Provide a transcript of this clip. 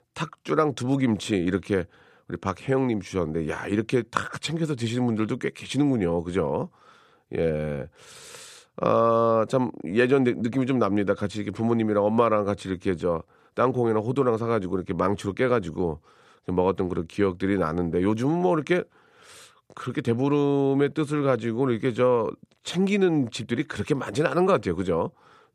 탁주랑 두부김치 이렇게 우리 박혜영님 주셨는데, 야 이렇게 탁 챙겨서 드시는 분들도 꽤 계시는군요, 그죠? 예, 아참 예전 느낌이 좀 납니다. 같이 이렇게 부모님이랑 엄마랑 같이 이렇게 저 땅콩이나 호두랑 사가지고 이렇게 망치로 깨가지고 먹었던 그런 기억들이 나는데 요즘은 뭐 이렇게 그렇게 대부름의 뜻을 가지고 이렇게 저 챙기는 집들이 그렇게 많지는 않은 것 같아요. 그죠?